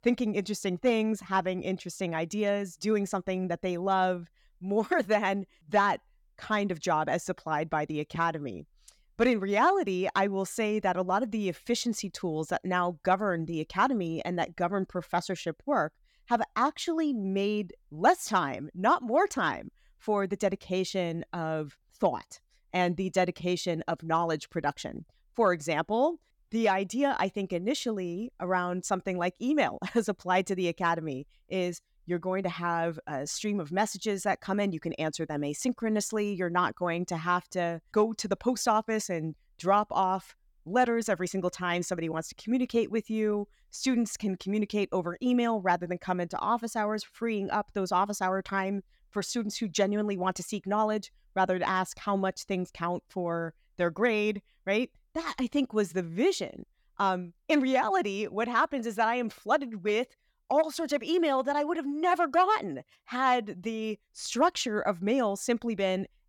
thinking interesting things, having interesting ideas, doing something that they love more than that kind of job as supplied by the academy. But in reality, I will say that a lot of the efficiency tools that now govern the academy and that govern professorship work have actually made less time, not more time, for the dedication of thought and the dedication of knowledge production. For example, the idea, I think, initially around something like email as applied to the academy is. You're going to have a stream of messages that come in. You can answer them asynchronously. You're not going to have to go to the post office and drop off letters every single time somebody wants to communicate with you. Students can communicate over email rather than come into office hours, freeing up those office hour time for students who genuinely want to seek knowledge rather than ask how much things count for their grade, right? That, I think, was the vision. Um, in reality, what happens is that I am flooded with. All sorts of email that I would have never gotten had the structure of mail simply been